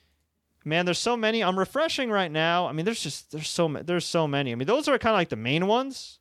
man there's so many I'm refreshing right now i mean there's just there's so many there's so many i mean those are kind of like the main ones